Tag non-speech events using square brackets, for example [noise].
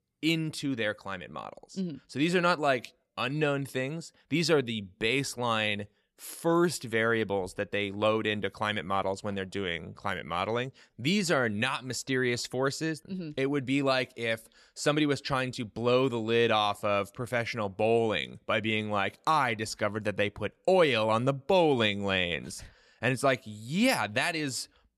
into their climate models. Mm-hmm. So these are not like unknown things. These are the baseline first variables that they load into climate models when they're doing climate modeling. These are not mysterious forces. Mm-hmm. It would be like if somebody was trying to blow the lid off of professional bowling by being like, I discovered that they put oil on the bowling lanes. [laughs] And it's like, yeah, that is